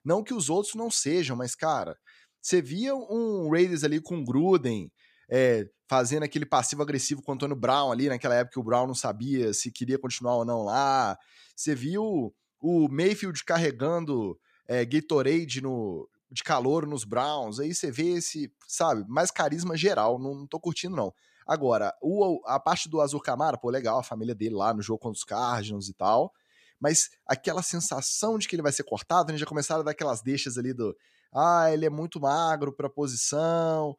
não que os outros não sejam, mas cara você via um Raiders ali com Gruden é, fazendo aquele passivo agressivo com o Antonio Brown ali, naquela época que o Brown não sabia se queria continuar ou não lá, você viu o Mayfield carregando é, Gatorade no de calor nos Browns, aí você vê esse, sabe, mais carisma geral, não, não tô curtindo, não. Agora, o, a parte do Azucamara, pô, legal, a família dele lá no jogo com os Cardinals e tal, mas aquela sensação de que ele vai ser cortado, eles já começaram a dar aquelas deixas ali do. Ah, ele é muito magro pra posição.